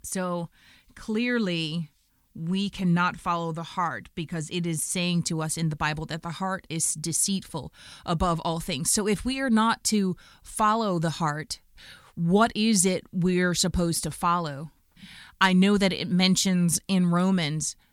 So clearly, we cannot follow the heart because it is saying to us in the Bible that the heart is deceitful above all things. So, if we are not to follow the heart, what is it we're supposed to follow? I know that it mentions in Romans